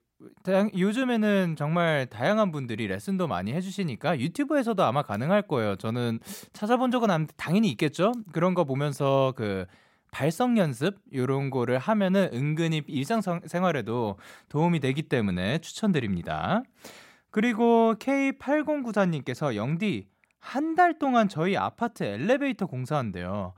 요즘에는 정말 다양한 분들이 레슨도 많이 해주시니까 유튜브에서도 아마 가능할 거예요. 저는 찾아본 적은 당연히 있겠죠? 그런 거 보면서 발성 연습? 이런 거를 하면은 은근히 일상생활에도 도움이 되기 때문에 추천드립니다. 그리고 K8094님께서 영디, 한달 동안 저희 아파트 엘리베이터 공사한대요.